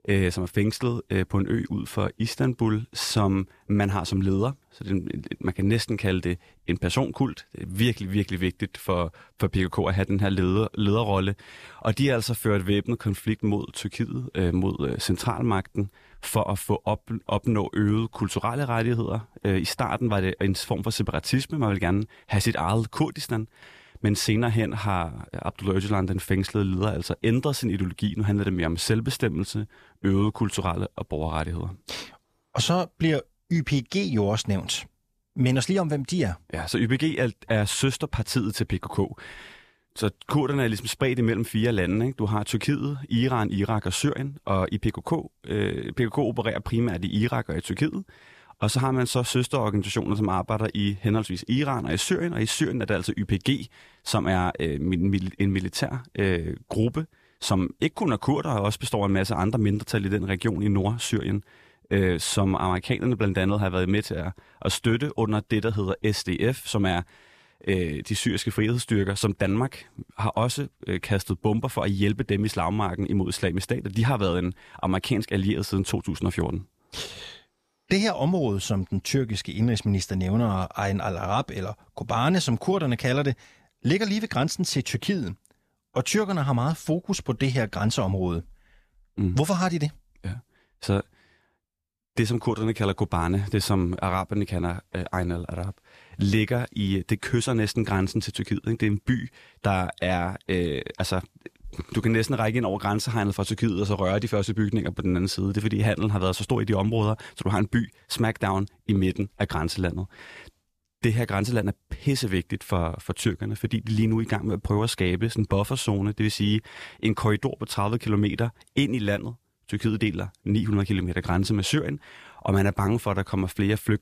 som er fængslet på en ø ud for Istanbul, som man har som leder. Så det er, man kan næsten kalde det en personkult. Det er virkelig, virkelig vigtigt for, for PKK at have den her leder, lederrolle. Og de har altså ført et væbnet konflikt mod Tyrkiet, mod centralmagten, for at få op, opnå øget kulturelle rettigheder. I starten var det en form for separatisme. Man ville gerne have sit eget Kurdistan. Men senere hen har Abdullah Öcalan, den fængslede leder, altså ændret sin ideologi. Nu handler det mere om selvbestemmelse, øget kulturelle og borgerrettigheder. Og så bliver YPG jo også nævnt. Men os lige om, hvem de er. Ja, så YPG er, er, søsterpartiet til PKK. Så kurderne er ligesom spredt imellem fire lande. Ikke? Du har Tyrkiet, Iran, Irak og Syrien. Og i PKK, øh, PKK opererer primært i Irak og i Tyrkiet. Og så har man så søsterorganisationer, som arbejder i henholdsvis Iran og i Syrien, og i Syrien er det altså YPG, som er øh, en militær øh, gruppe, som ikke kun er kurder, og også består af en masse andre mindretal i den region i nord Syrien, øh, som amerikanerne blandt andet har været med til at støtte under det, der hedder SDF, som er øh, de syriske frihedsstyrker, som Danmark har også øh, kastet bomber for at hjælpe dem i slagmarken imod stater. De har været en amerikansk allieret siden 2014. Det her område, som den tyrkiske indrigsminister nævner, Ayn al-Arab eller Kobane, som kurderne kalder det, ligger lige ved grænsen til Tyrkiet, og tyrkerne har meget fokus på det her grænseområde. Mm. Hvorfor har de det? Ja. Så det som kurderne kalder Kobane, det som araberne kender Ayn al-Arab, ligger i det kysser næsten grænsen til Tyrkiet. Ikke? Det er en by, der er øh, altså, du kan næsten række ind over grænsehegnet fra Tyrkiet, og så røre de første bygninger på den anden side. Det er fordi handelen har været så stor i de områder, så du har en by smackdown i midten af grænselandet. Det her grænseland er pissevigtigt for, for tyrkerne, fordi de lige nu er i gang med at prøve at skabe sådan en bufferzone, det vil sige en korridor på 30 km ind i landet. Tyrkiet deler 900 km grænse med Syrien, og man er bange for, at der kommer flere